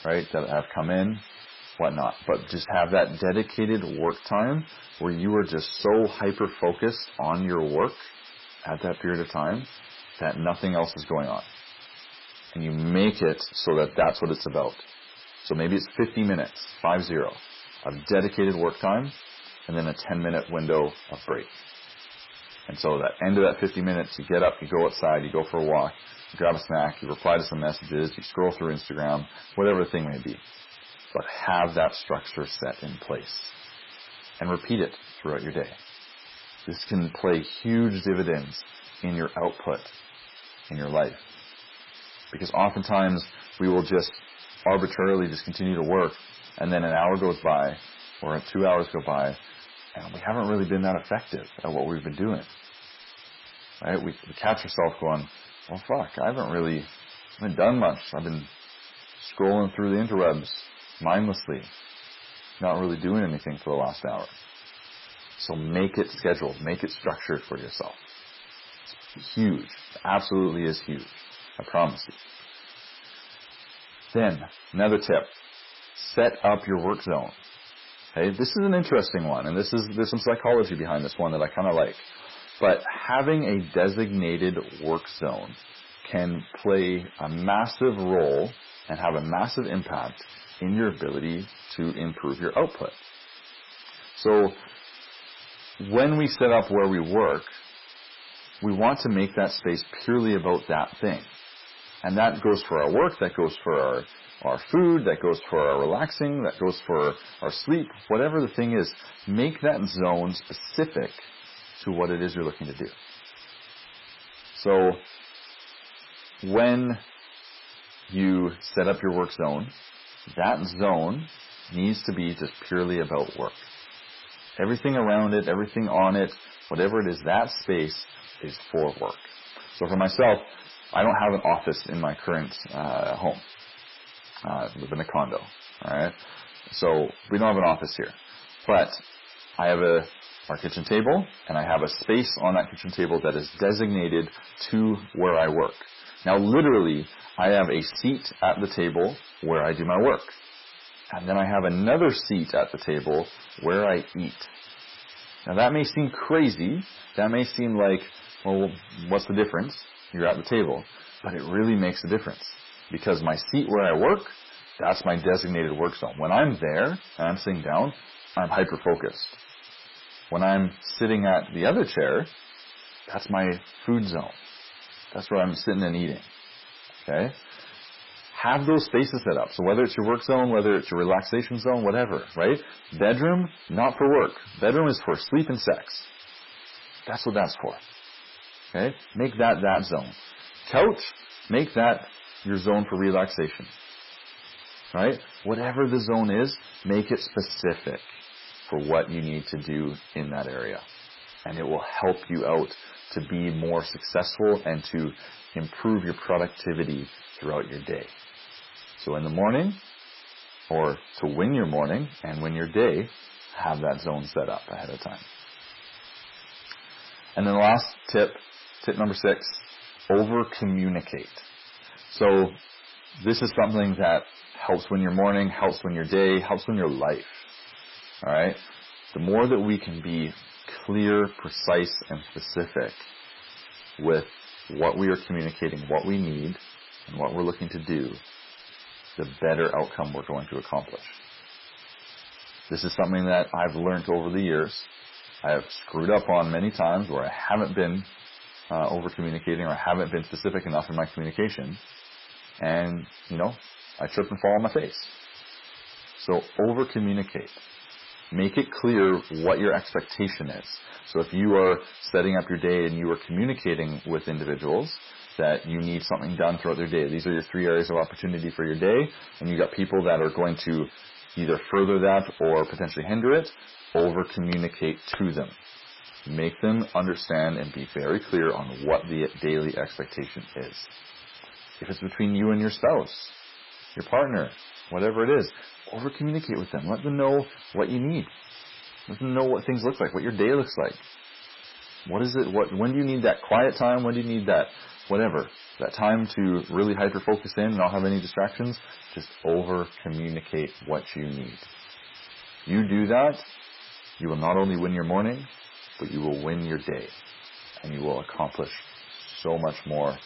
right, that have come in, whatnot. But just have that dedicated work time where you are just so hyper-focused on your work at that period of time that nothing else is going on. And you make it so that that's what it's about. So maybe it's 50 minutes, 5-0, of dedicated work time and then a 10-minute window of break. And so that end of that 50 minutes, you get up, you go outside, you go for a walk, Grab a snack, you reply to some messages, you scroll through Instagram, whatever the thing may be. But have that structure set in place and repeat it throughout your day. This can play huge dividends in your output in your life. Because oftentimes we will just arbitrarily just continue to work and then an hour goes by or two hours go by and we haven't really been that effective at what we've been doing. Right? We, we catch ourselves going, well, fuck! I haven't really, I haven't done much. I've been scrolling through the interwebs mindlessly, not really doing anything for the last hour. So make it scheduled. Make it structured for yourself. It's huge. It absolutely is huge. I promise you. Then another tip: set up your work zone. Hey, okay? this is an interesting one, and this is there's some psychology behind this one that I kind of like. But having a designated work zone can play a massive role and have a massive impact in your ability to improve your output. So, when we set up where we work, we want to make that space purely about that thing. And that goes for our work, that goes for our, our food, that goes for our relaxing, that goes for our sleep, whatever the thing is, make that zone specific. To what it is you're looking to do. So, when you set up your work zone, that zone needs to be just purely about work. Everything around it, everything on it, whatever it is, that space is for work. So, for myself, I don't have an office in my current uh, home. Uh, I live in a condo. All right. So, we don't have an office here, but I have a our kitchen table and i have a space on that kitchen table that is designated to where i work now literally i have a seat at the table where i do my work and then i have another seat at the table where i eat now that may seem crazy that may seem like well what's the difference you're at the table but it really makes a difference because my seat where i work that's my designated work zone when i'm there and i'm sitting down i'm hyper focused when I'm sitting at the other chair, that's my food zone. That's where I'm sitting and eating. Okay. Have those spaces set up. So, whether it's your work zone, whether it's your relaxation zone, whatever, right? Bedroom, not for work. Bedroom is for sleep and sex. That's what that's for. Okay. Make that that zone. Couch, make that your zone for relaxation. Right? Whatever the zone is, make it specific. For what you need to do in that area, and it will help you out to be more successful and to improve your productivity throughout your day. So in the morning, or to win your morning and win your day, have that zone set up ahead of time. And then the last tip, tip number six: over communicate. So this is something that helps when your morning helps when your day helps when your life. All right, the more that we can be clear, precise, and specific with what we are communicating, what we need, and what we're looking to do, the better outcome we're going to accomplish. This is something that I've learned over the years. I have screwed up on many times where I haven't been uh, over communicating or I haven't been specific enough in my communication, and you know, I trip and fall on my face. So, over communicate. Make it clear what your expectation is. So, if you are setting up your day and you are communicating with individuals that you need something done throughout their day, these are your three areas of opportunity for your day, and you got people that are going to either further that or potentially hinder it, over communicate to them. Make them understand and be very clear on what the daily expectation is. If it's between you and your spouse, your partner, whatever it is, over communicate with them. Let them know what you need. Let them know what things look like, what your day looks like. What is it what when do you need that quiet time? When do you need that whatever? That time to really hyper focus in and not have any distractions? Just over communicate what you need. If you do that, you will not only win your morning, but you will win your day and you will accomplish so much more